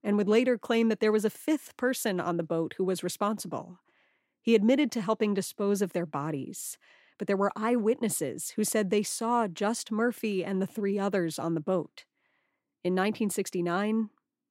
and would later claim that there was a fifth person on the boat who was responsible. He admitted to helping dispose of their bodies. But there were eyewitnesses who said they saw just Murphy and the three others on the boat. In